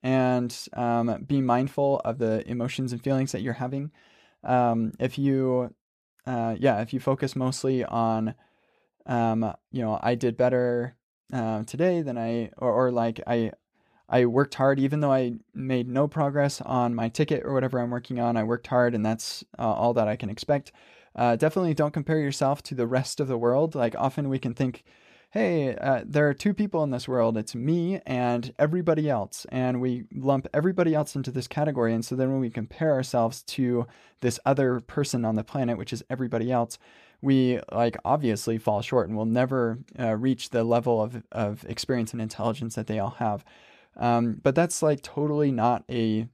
and um, be mindful of the emotions and feelings that you're having um, if you uh, yeah if you focus mostly on um, you know I did better uh, today than I or, or like i i worked hard, even though i made no progress on my ticket or whatever i'm working on. i worked hard, and that's uh, all that i can expect. Uh, definitely don't compare yourself to the rest of the world. like often we can think, hey, uh, there are two people in this world. it's me and everybody else. and we lump everybody else into this category. and so then when we compare ourselves to this other person on the planet, which is everybody else, we like obviously fall short and we'll never uh, reach the level of, of experience and intelligence that they all have. Um, but that's like totally not a